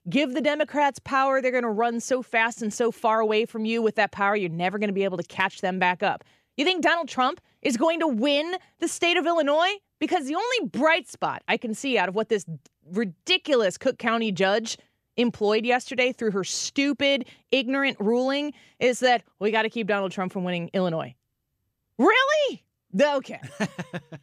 give the Democrats power. They're going to run so fast and so far away from you with that power, you're never going to be able to catch them back up. You think Donald Trump is going to win the state of Illinois? Because the only bright spot I can see out of what this ridiculous Cook County judge. Employed yesterday through her stupid, ignorant ruling is that we got to keep Donald Trump from winning Illinois. Really? Okay.